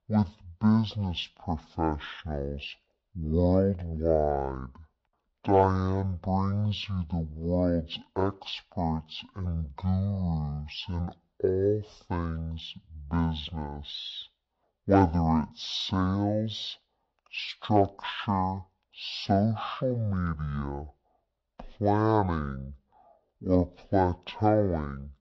with business professionals worldwide. Diane brings you the world's experts and gurus in all things business, whether it's sales, structure, social media, planning, or plateauing,